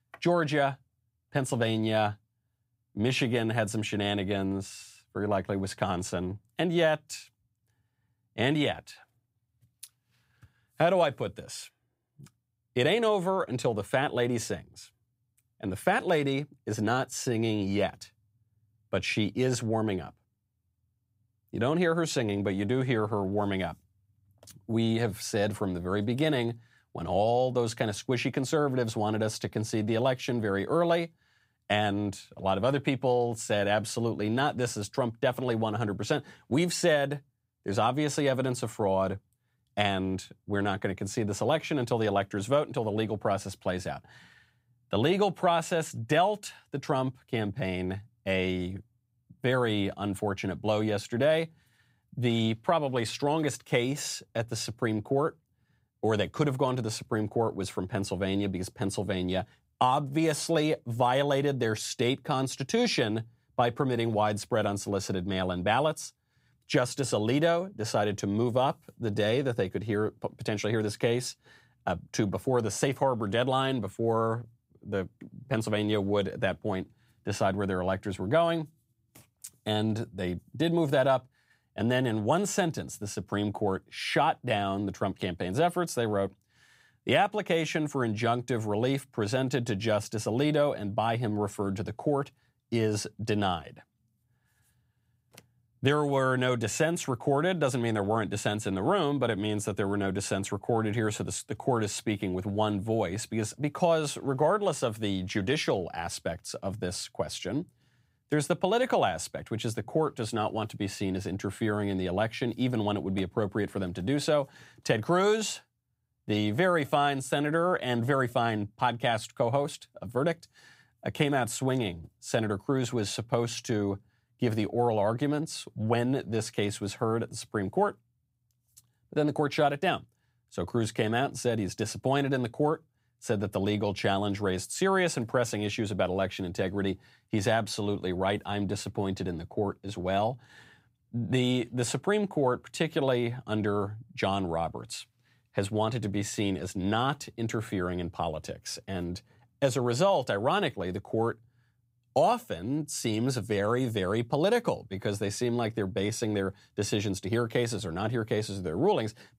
Georgia, Pennsylvania, Michigan had some shenanigans, very likely Wisconsin, and yet, and yet. How do I put this? It ain't over until the fat lady sings. And the fat lady is not singing yet, but she is warming up. You don't hear her singing, but you do hear her warming up. We have said from the very beginning, when all those kind of squishy conservatives wanted us to concede the election very early, and a lot of other people said absolutely not, this is Trump definitely 100%. We've said there's obviously evidence of fraud, and we're not going to concede this election until the electors vote, until the legal process plays out. The legal process dealt the Trump campaign a very unfortunate blow yesterday. The probably strongest case at the Supreme Court or that could have gone to the Supreme Court was from Pennsylvania because Pennsylvania obviously violated their state constitution by permitting widespread unsolicited mail-in ballots. Justice Alito decided to move up the day that they could hear potentially hear this case uh, to before the safe harbor deadline before the Pennsylvania would at that point decide where their electors were going. And they did move that up. And then, in one sentence, the Supreme Court shot down the Trump campaign's efforts. They wrote The application for injunctive relief presented to Justice Alito and by him referred to the court is denied. There were no dissents recorded. Doesn't mean there weren't dissents in the room, but it means that there were no dissents recorded here. So the, the court is speaking with one voice because, because, regardless of the judicial aspects of this question, there's the political aspect, which is the court does not want to be seen as interfering in the election even when it would be appropriate for them to do so. Ted Cruz, the very fine senator and very fine podcast co-host of Verdict, came out swinging. Senator Cruz was supposed to give the oral arguments when this case was heard at the Supreme Court, but then the court shot it down. So Cruz came out and said he's disappointed in the court. Said that the legal challenge raised serious and pressing issues about election integrity. He's absolutely right. I'm disappointed in the court as well. The, the Supreme Court, particularly under John Roberts, has wanted to be seen as not interfering in politics. And as a result, ironically, the court often seems very very political because they seem like they're basing their decisions to hear cases or not hear cases or their rulings